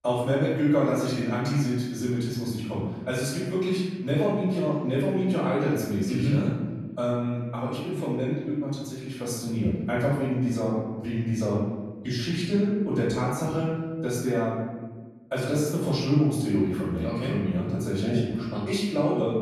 Auf Mehmet Göker lasse ich den Antisemitismus nicht kommen. Also es gibt wirklich Never Meet Your, your Idols mäßig, mhm. ne? ähm, Aber ich bin von Mehmet Göker tatsächlich fasziniert. Einfach wegen dieser, wegen dieser Geschichte und der Tatsache, dass der. Also das ist eine Verschwörungstheorie von, me- okay. von mir, tatsächlich. Oh, spannend. Ich glaube,